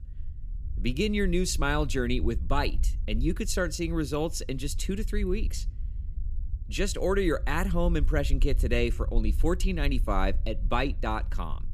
Begin your new smile journey with Bite, and you could start seeing results in just two to three weeks. Just order your at home impression kit today for only $14.95 at Bite.com.